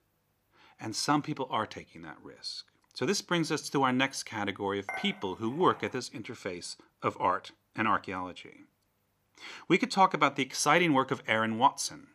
And some people are taking that risk. So this brings us to our next category of people who work at this interface of art and archaeology. We could talk about the exciting work of Aaron Watson.